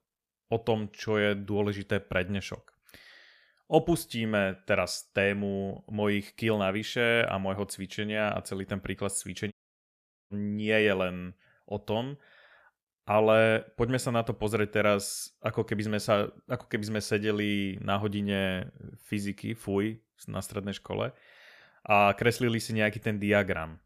o tom, čo je dôležité pre dnešok. Opustíme teraz tému mojich kill navyše a môjho cvičenia a celý ten príklad s cvičením, nie je len o tom. Ale poďme sa na to pozrieť teraz, ako keby, sme sa, ako keby sme sedeli na hodine fyziky, fuj, na strednej škole a kreslili si nejaký ten diagram.